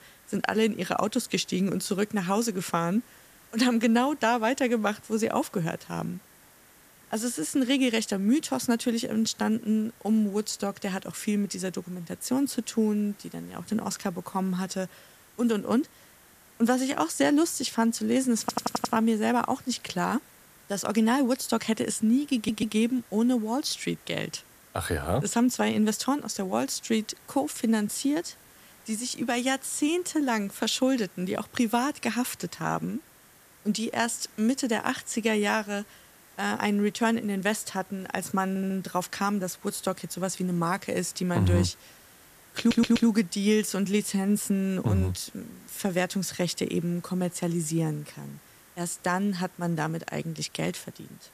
sind alle in ihre Autos gestiegen und zurück nach Hause gefahren und haben genau da weitergemacht, wo sie aufgehört haben. Also es ist ein regelrechter Mythos natürlich entstanden um Woodstock, der hat auch viel mit dieser Dokumentation zu tun, die dann ja auch den Oscar bekommen hatte und und und. Und was ich auch sehr lustig fand zu lesen, es war mir selber auch nicht klar, das Original Woodstock hätte es nie gegeben ohne Wall Street Geld. Ach ja. Das haben zwei Investoren aus der Wall Street kofinanziert, die sich über Jahrzehnte lang verschuldeten, die auch privat gehaftet haben und die erst Mitte der 80er Jahre einen Return in Invest hatten, als man darauf kam, dass Woodstock jetzt sowas wie eine Marke ist, die man mhm. durch kluge Deals und Lizenzen mhm. und Verwertungsrechte eben kommerzialisieren kann. Erst dann hat man damit eigentlich Geld verdient.